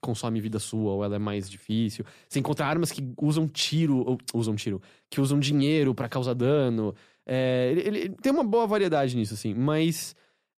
consome vida sua, ou ela é mais difícil. Você encontrar armas que usam tiro. Ou, usam tiro. Que usam dinheiro para causar dano. É, ele, ele Tem uma boa variedade nisso, assim, mas